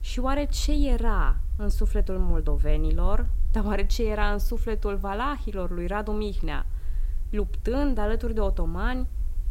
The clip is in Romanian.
Și oare ce era în sufletul moldovenilor, dar oare ce era în sufletul valahilor lui Radu Mihnea luptând alături de otomani